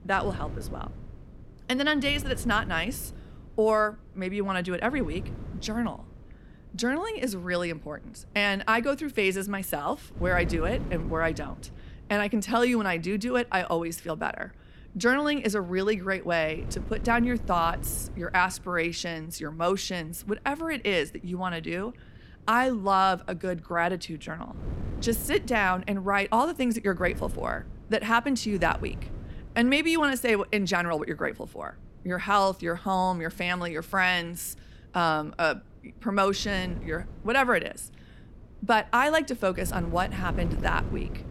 That will help as well. And then on days that it's not nice or maybe you want to do it every week, journal. Journaling is really important. And I go through phases myself where I do it and where I don't. And I can tell you, when I do do it, I always feel better. Journaling is a really great way to put down your thoughts, your aspirations, your emotions, whatever it is that you want to do. I love a good gratitude journal. Just sit down and write all the things that you're grateful for that happened to you that week. And maybe you want to say, in general, what you're grateful for: your health, your home, your family, your friends, um, a promotion, your whatever it is. But I like to focus on what happened that week